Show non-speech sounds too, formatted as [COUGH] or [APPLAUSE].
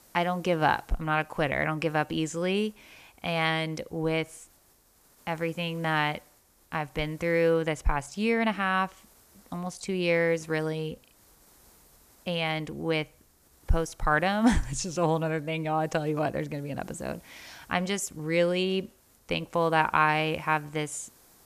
i don't give up i'm not a quitter i don't give up easily and with everything that I've been through this past year and a half, almost two years really, and with postpartum, which [LAUGHS] is a whole other thing, y'all, I tell you what, there's going to be an episode. I'm just really thankful that I have this